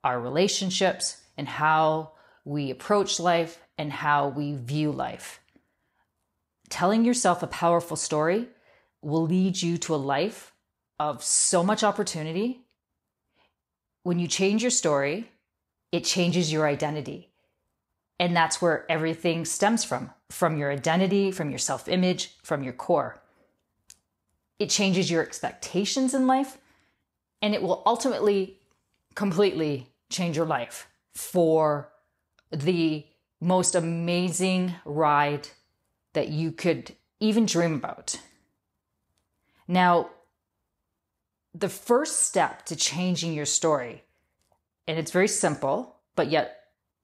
our relationships, and how we approach life and how we view life. Telling yourself a powerful story will lead you to a life of so much opportunity. When you change your story, it changes your identity. And that's where everything stems from from your identity, from your self image, from your core. It changes your expectations in life. And it will ultimately completely change your life for the most amazing ride that you could even dream about. Now, the first step to changing your story, and it's very simple, but yet